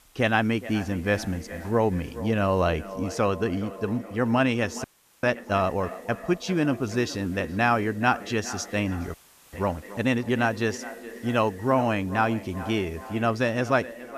can I make these investments grow me? You know, like you, so the the your money has set uh or have put you in a position that now you're not just sustaining, you're growing, and then it, you're not just you know growing. Now you can give. You know, what